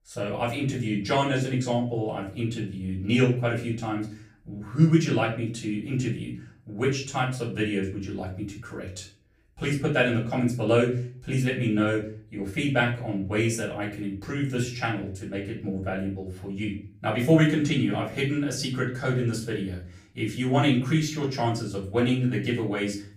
So, I've interviewed John as an example, I've interviewed Neil quite a few times. Who would you like me to interview? Which types of videos would you like me to create? Please put that in the comments below. Please let me know your feedback on ways that I can improve this channel to make it more valuable for you. Now, before we continue, I've hidden a secret code in this video. If you want to increase your chances of winning the giveaways,